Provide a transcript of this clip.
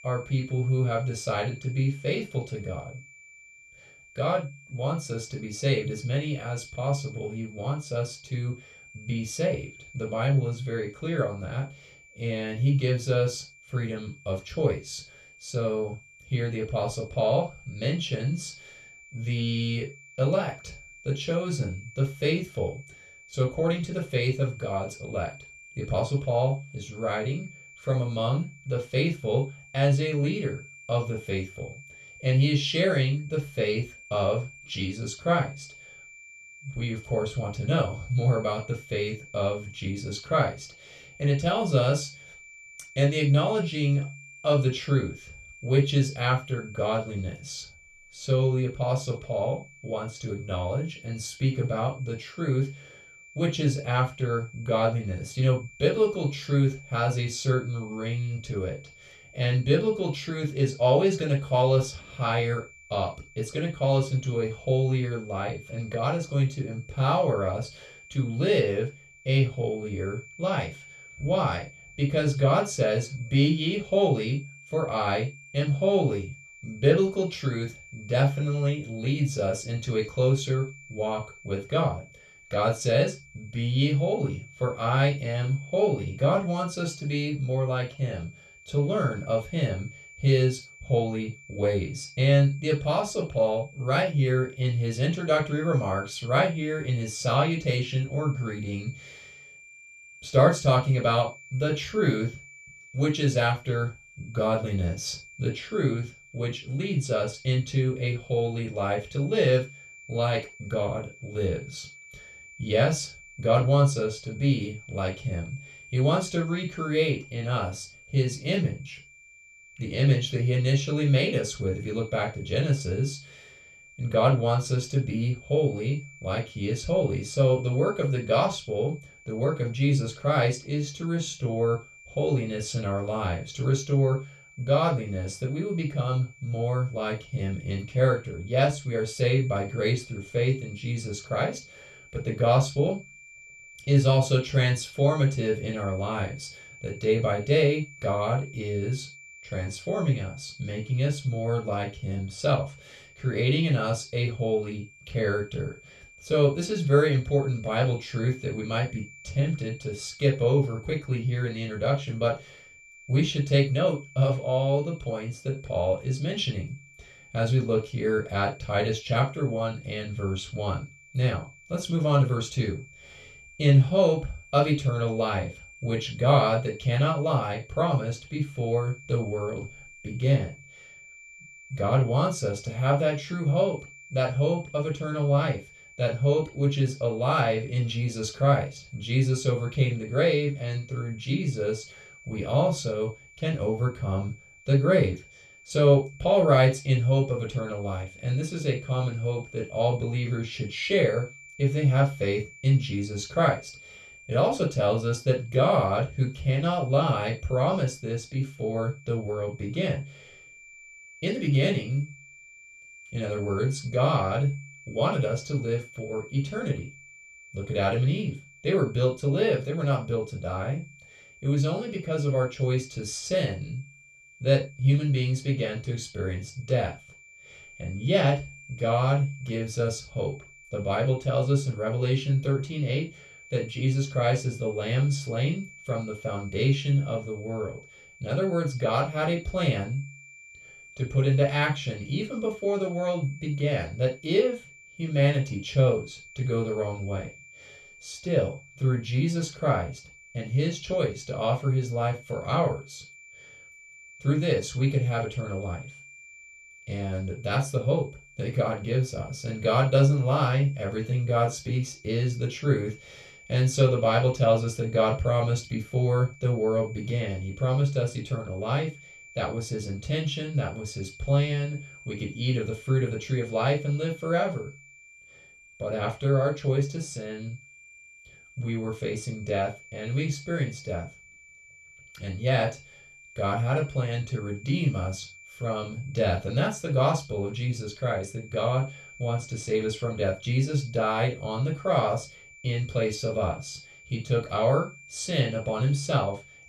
are people who have decided to be faithful to God. God wants us to be saved as many as possible. He wants us to be saved. The Bible is very clear on that, and He gives us freedom of choice. So here the Apostle Paul mentions the elect, the chosen, the faithful. So according to the faith of God's elect. The Apostle Paul is writing from among the faithful as a leader of the faithful, and he is sharing the faith of Jesus Christ. We, of course, want to know more about the faith of Jesus Christ. And it tells us, and the acknowledging of the truth, which is after godliness. So the Apostle Paul wants to acknowledge and speak about the truth. Which is after godliness. You know, biblical truth has a certain ring to it. And biblical truth is always going to call us higher up. It's going to call us into a holier life. And God is going to empower us to live a holier life. Why? Because God says, Be ye holy, for I am holy. Biblical truth definitely leads us into a closer walk with God. God says, Be ye holy, for I am holy. God wants us to be more like him, to learn of him his holy ways. And the Apostle Paul, right here in his introductory remarks, right here in his salutation or greeting, starts talking about the truth which is after godliness, the truth which leads us into a holy life to live like God lives. Yes, God wants us to be like Him. He wants to recreate in us His image, the image that He initially made us with, if you look back to Genesis. And God wants us to be holy like He is holy. So, the work of the gospel, the work of Jesus Christ, is to restore holiness in our lives, to restore godliness, that we will become more like Him in character. Yes, we are saved by grace through faith in Jesus Christ. But the gospel is also transformative in our lives. That day by day, God is transforming us, making us more like Himself, creating in us a holy character. So, this is very important Bible truth that we might be tempted to skip over quickly here in the introduction, but we should take note of all the points that Paul is mentioning as we look here at Titus chapter 1 and verse 1. Now, Let's move on to verse 2. In hope of eternal life, which God that cannot lie promised before the world began. God wants us to have that true hope, that hope of eternal life, that hope which is alive in Jesus Christ. Jesus overcame the grave, and through Jesus we also can overcome the grave. So Paul writes, In hope of eternal life. And this is a common hope that all believers should share. If they have faith in Jesus Christ, it also tells us that God, who cannot lie, promised this before the world began. In the beginning, in other words, God wanted us to live for eternity. Look at Adam and Eve they were built to live, they were not built to die. It was only because of our choice to sin that human beings began to experience death. And yet, God gives us hope. The Bible tells us in Revelation 13:8 that Jesus Christ is the lamb slain from the foundation of the world. In other words, God had a plan to put into action even before the world began that if humanity chose to go the wrong way, still through Jesus Christ and his choice to offer his life for ours, through this we could have eternal life. And that's the hope. That God gives us. And God doesn't lie. Everything God speaks is the truth. And so the Bible tells us that God promised before the world began. He promised us eternal life. That was His intention. That was His plan. We could eat of the fruit of the tree of life and live forever. But after our choice to sin, we were facing death and we experienced death. And yet, God had a plan to redeem us. From death. And that's the gospel of Jesus Christ that God wants to save us from death. Jesus died on the cross in place of us. He took our sin upon himself